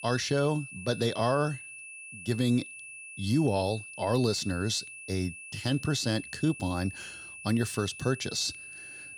our show but they are giving you all our listeners a 10% coupon on your first purchase